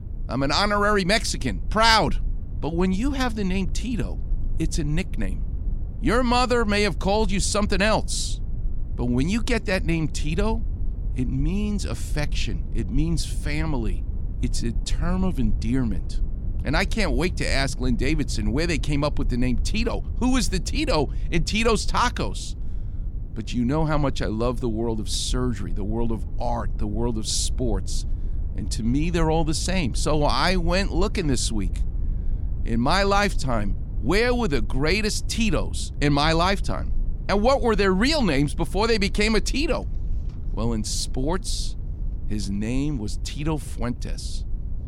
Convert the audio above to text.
I'm an honorary Mexican, proud. But when you have the name Tito, it's a nickname. Your mother may have called you something else, but when you get that name Tito, it means affection, it means family. It's a term of endearment. And I can't wait to ask Lynn Davidson where they came up with the name Tito. Who is the Tito in Tito's Tacos? But you know how much I love the world of surgery, the world of art, the world of sports. And to me, they're all the same. So I went looking this week. In my lifetime, where were the greatest Titos in my lifetime? And what were their real names before they became a Tito? Well, in sports, his name was tito fuentes